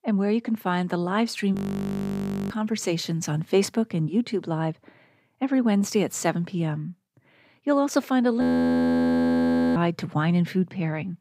and where you can find the live stream conversations on Facebook and YouTube Live every Wednesday at 7 p.m. You'll also find a link guide to wine and food pairing.